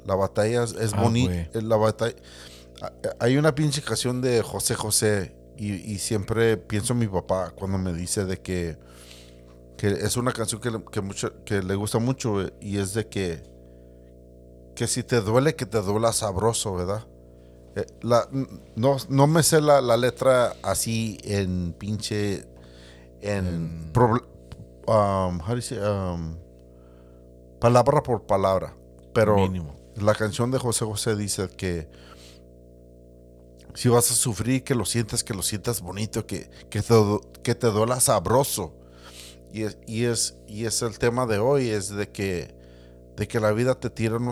La batalla es bonita. Ah, Hay una pinche canción de José José y, y siempre pienso en mi papá cuando me dice de que, que es una canción que le, que, mucho, que le gusta mucho y es de que que si te duele, que te duela sabroso, ¿verdad? Eh, la, no, no me sé la, la letra así, en pinche, en mm. pro, um, how do say, um, palabra por palabra, pero Minimum. la canción de José José dice que si vas a sufrir, que lo sientas, que lo sientas bonito, que, que, te, que te duela sabroso. Y es, y, es, y es el tema de hoy, es de que... De que la vida te tira